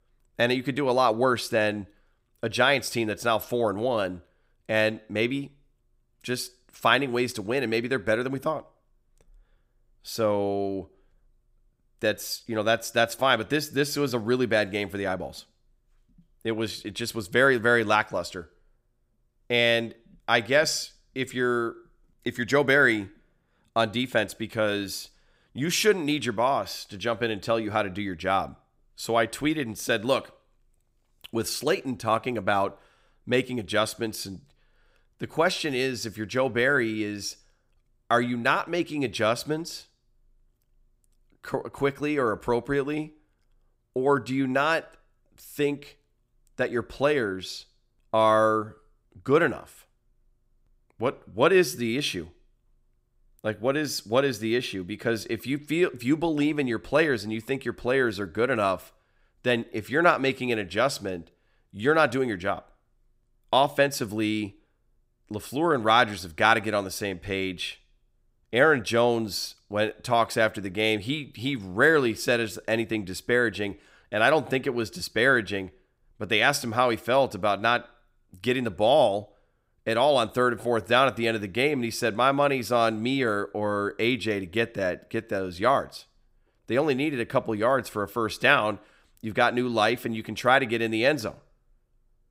And you could do a lot worse than a Giants team that's now 4 and 1 and maybe just finding ways to win and maybe they're better than we thought. So that's you know that's that's fine but this this was a really bad game for the eyeballs it was it just was very very lackluster and i guess if you're if you're joe barry on defense because you shouldn't need your boss to jump in and tell you how to do your job so i tweeted and said look with slayton talking about making adjustments and the question is if you're joe barry is are you not making adjustments Quickly or appropriately, or do you not think that your players are good enough? What what is the issue? Like what is what is the issue? Because if you feel if you believe in your players and you think your players are good enough, then if you're not making an adjustment, you're not doing your job. Offensively, Lafleur and Rogers have got to get on the same page. Aaron Jones when talks after the game he he rarely said anything disparaging and I don't think it was disparaging but they asked him how he felt about not getting the ball at all on third and fourth down at the end of the game and he said my money's on me or, or AJ to get that get those yards they only needed a couple yards for a first down you've got new life and you can try to get in the end zone